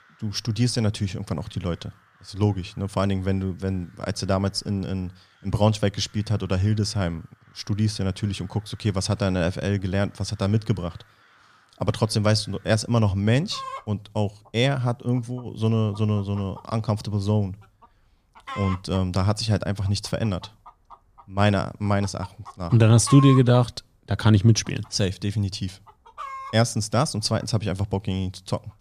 du studierst ja natürlich irgendwann auch die Leute. Das ist logisch. Ne? Vor allen Dingen, wenn du, wenn, als er damals in, in, in Braunschweig gespielt hat oder Hildesheim, studierst du natürlich und guckst, okay, was hat er in der NFL gelernt, was hat er mitgebracht. Aber trotzdem weißt du, er ist immer noch ein Mensch. Und auch er hat irgendwo so eine, so eine, so eine uncomfortable Zone. Und ähm, da hat sich halt einfach nichts verändert. Meiner meines Erachtens nach. Und dann hast du dir gedacht, da kann ich mitspielen. Safe, definitiv. Erstens das und zweitens habe ich einfach Bock gegen ihn zu zocken.